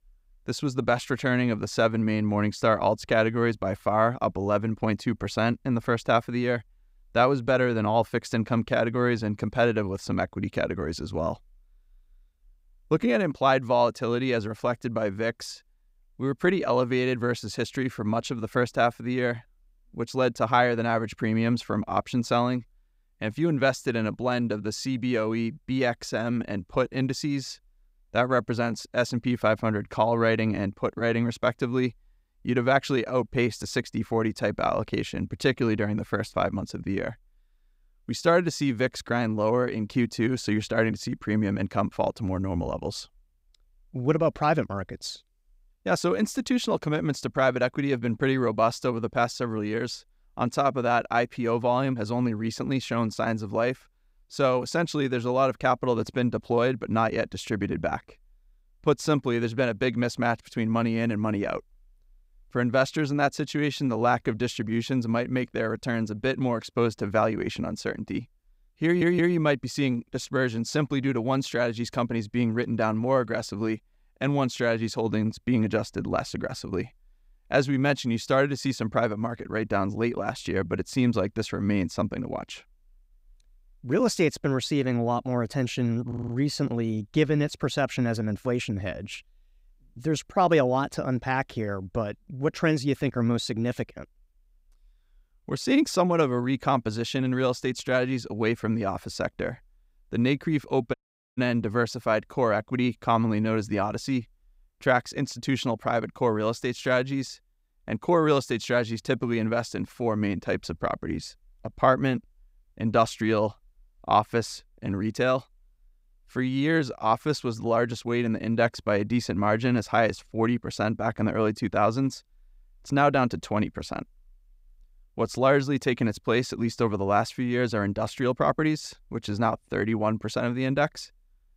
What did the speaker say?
This was the best returning of the seven main Morningstar Alts categories by far, up 11.2% in the first half of the year. That was better than all fixed income categories and competitive with some equity categories as well. Looking at implied volatility as reflected by VIX, we were pretty elevated versus history for much of the first half of the year, which led to higher than average premiums from option selling. And if you invested in a blend of the CBOE, BXM, and PUT indices, that represents S&P 500 call writing and PUT writing, respectively, you'd have actually outpaced a 60-40 type allocation, particularly during the first five months of the year. We started to see VIX grind lower in Q2, so you're starting to see premium income fall to more normal levels. What about private markets? Yeah, so institutional commitments to private equity have been pretty robust over the past several years. On top of that, IPO volume has only recently shown signs of life. So essentially, there's a lot of capital that's been deployed but not yet distributed back. Put simply, there's been a big mismatch between money in and money out. For investors in that situation, the lack of distributions might make their returns a bit more exposed to valuation uncertainty. Here, you might be seeing dispersion simply due to one strategy's companies being written down more aggressively and one strategy's holdings being adjusted less aggressively. As we mentioned, you started to see some private market write downs late last year, but it seems like this remains something to watch. Real estate's been receiving a lot more attention recently, given its perception as an inflation hedge. There's probably a lot to unpack here, but what trends do you think are most significant? We're seeing somewhat of a recomposition in real estate strategies away from the office sector. The NACRIF open end diversified core equity, commonly known as the Odyssey, tracks institutional private core real estate strategies. And core real estate strategies typically invest in four main types of properties apartment, industrial, office, and retail. For years, office was the largest weight in the index by a decent margin, as high as 40% back in the early 2000s. It's now down to 20%. What's largely taken its place, at least over the last few years, are industrial properties, which is now 31% of the index.